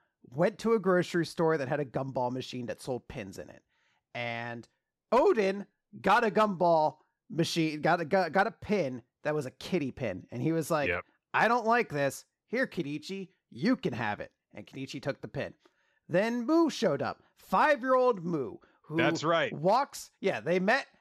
went to a grocery store that had a gumball machine that sold pins in it and odin got a gumball machine got a, got, got a pin that was a kitty pin and he was like yep. i don't like this here Kenichi, you can have it and Kenichi took the pin then moo showed up five-year-old moo that's right walks yeah they met